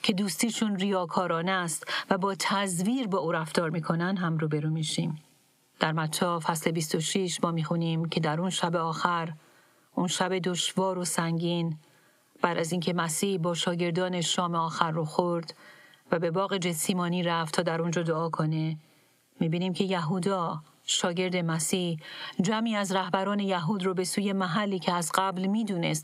که دوستیشون ریاکارانه است و با تزویر با او رفتار میکنن هم رو برو میشیم. در متا فصل 26 ما میخونیم که در اون شب آخر، اون شب دشوار و سنگین، بعد از اینکه مسیح با شاگردان شام آخر رو خورد و به باغ جسیمانی رفت تا در اونجا دعا کنه، میبینیم که یهودا، شاگرد مسیح، جمعی از رهبران یهود رو به سوی محلی که از قبل می